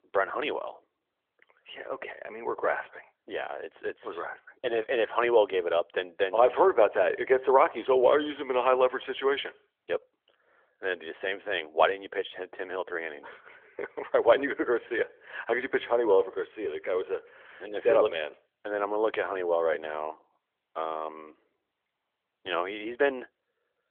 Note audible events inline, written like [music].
brent honeywell yeah okay i mean we're grasping yeah it's it's we're grasping and if, and if honeywell gave it up then then oh, i've s- heard about that It gets the rockies oh well, why are you using him in a high leverage situation yep and then it'd be the same thing why didn't you pitch tim hill three innings [laughs] why didn't you go to garcia how could you pitch honeywell over garcia The guy was a and setup look, man and then i'm gonna look at honeywell right now um you know he, he's been